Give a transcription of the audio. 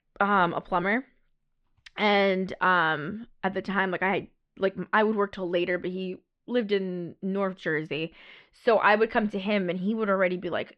um a plumber, and um at the time like I had, like I would work till later, but he lived in north jersey so i would come to him and he would already be like